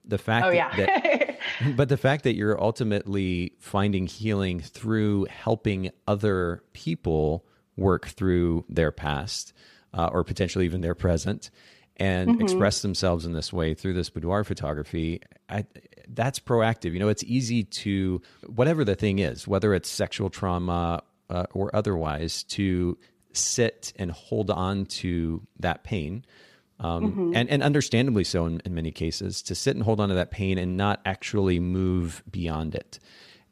the fact oh, that. Yeah. But the fact that you're ultimately finding healing through helping other people work through their past uh, or potentially even their present and mm-hmm. express themselves in this way through this boudoir photography, I, that's proactive. You know, it's easy to, whatever the thing is, whether it's sexual trauma uh, or otherwise, to sit and hold on to that pain. Um mm-hmm. and, and understandably so in, in many cases, to sit and hold on to that pain and not actually move beyond it.